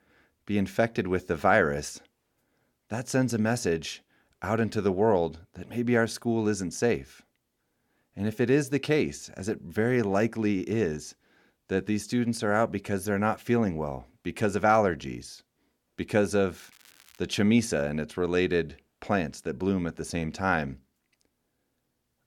be infected with the virus, that sends a message out into the world that maybe our school isn't safe and if it is the case as it very likely is that these students are out because they're not feeling well because of allergies because of the chamisa and its related plants that bloom at the same time